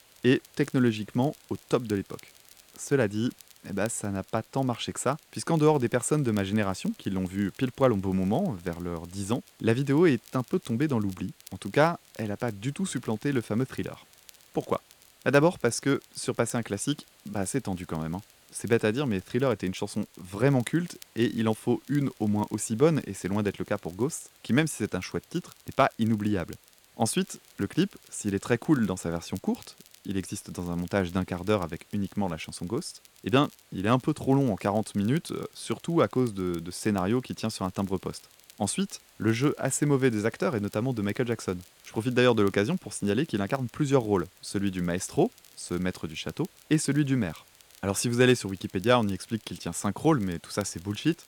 et technologiquement au top de l'époque. Cela dit, eh ben ça n'a pas tant marché que ça, puisqu'en dehors des personnes de ma génération, qui l'ont vu pile poil au bon moment, vers leurs 10 ans, la vidéo est un peu tombée dans l'oubli. En tout cas, elle n'a pas du tout supplanté le fameux thriller. Pourquoi bah D'abord parce que surpasser un classique, bah c'est tendu quand même. Hein. C'est bête à dire, mais Thriller était une chanson vraiment culte, et il en faut une au moins aussi bonne, et c'est loin d'être le cas pour Ghost, qui, même si c'est un chouette titre, n'est pas inoubliable. Ensuite, le clip, s'il est très cool dans sa version courte, il existe dans un montage d'un quart d'heure avec uniquement la chanson Ghost, et eh bien il est un peu trop long en 40 minutes, surtout à cause de, de scénarios qui tient sur un timbre-poste. Ensuite, le jeu assez mauvais des acteurs, et notamment de Michael Jackson. Je profite d'ailleurs de l'occasion pour signaler qu'il incarne plusieurs rôles celui du maestro, ce maître du château, et celui du maire. Alors si vous allez sur Wikipédia, on y explique qu'il tient 5 rôles, mais tout ça c'est bullshit,